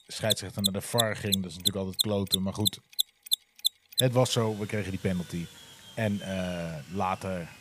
scheidsrechter naar de var ging. Dat is natuurlijk altijd kloten, maar goed. Het was zo. We kregen die penalty. En uh, later